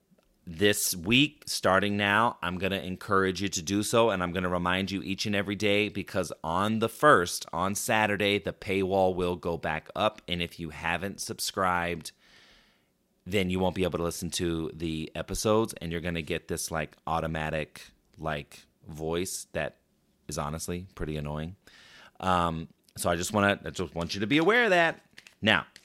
this week, starting now, I'm gonna encourage you to do so, and I'm gonna remind you each and every day because on the first on Saturday, the paywall will go back up, and if you haven't subscribed, then you won't be able to listen to the episodes, and you're gonna get this like automatic like voice that is honestly pretty annoying. Um, so I just wanna, I just want you to be aware of that. Now,